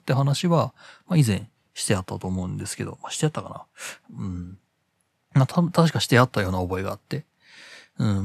て話は、まあ以前してあったと思うんですけど、まあ、してあったかなうん。まあ確かしてあったような覚えがあって。うん